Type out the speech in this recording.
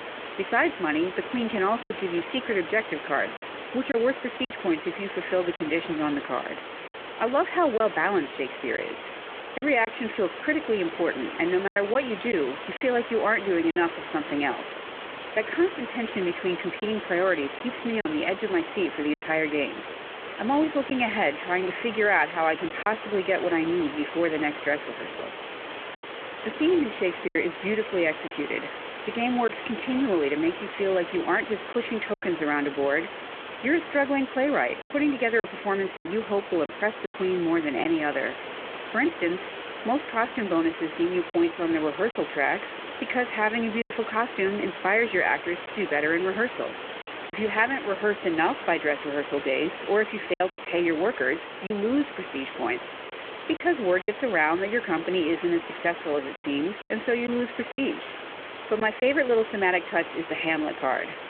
Besides money, the Queen can also give you secret objective cards, which are worth prestige points if you fulfill the conditions on the card. I love how well balanced Shakespeare is. Every action feels critically important, and no matter what you do, you feel like you aren't doing enough of something else. That constant tension between competing priorities keeps me on the edge of my seat for the entire game. I'm always looking ahead, trying to figure out how I can possibly get what I need before the next dress rehearsal. The theme in Shakespeare is beautifully executed. The game works continually to make you feel like you aren't just pushing tokens around a board. You're a struggling playwright, putting together a performance that you hope will impress the Queen more than any other. For instance, most costume bonuses gain you points on the rehearsal tracks because having a beautiful costume inspires your actors to do better in rehearsal. If you haven't rehearsed enough by dress rehearsal days, or if you fail to pay your workers, you lose prestige points because word gets around that your company isn't as successful as it seems, and so you lose prestige. But my favorite little thematic touch is the Hamlet card.